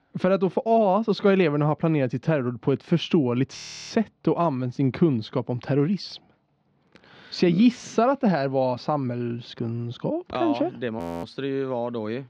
För att då få A Så ska eleverna ha planerat sin terror på ett förståeligt sätt och använt sin kunskap om terrorism. Så jag gissar att det här var samhällskunskap, Ja, kanske? det måste det ju vara då. I.